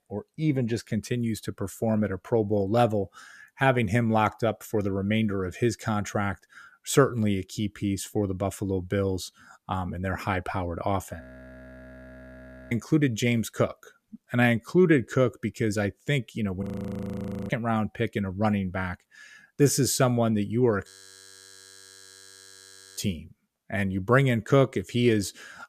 or even just continues to perform at a Pro Bowl level, having him locked up for the remainder of his contract certainly a key piece for the Buffalo Bills um, and their high powered offense. included James Cook. And I included Cook because I think, you know, when second round pick in a running back, this is someone that you are expecting team. And you bring in Cook, if he is